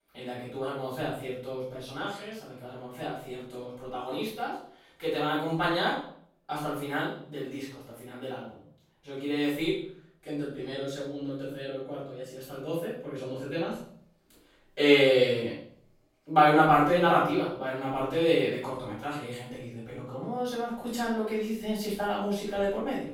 en la que tú vas a conocer a ciertos personajes, a la que vas a conocer a ciertos protagonistas, que te van a acompañar hasta el final del disco, hasta el final del álbum. Eso quiere decir que entre el primero, el segundo, el tercero, el cuarto y así hasta el doce, porque son doce temas... Eh... Va a haber una parte de narrativa, va a haber una parte de, de cortometraje. Hay gente que dice: ¿Pero cómo se va a escuchar lo que dicen si está la música de por medio?